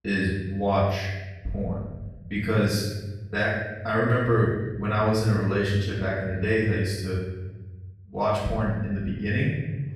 is watch porn because that i remember when i was in a relationship back in the days i used to watch porn in the beginning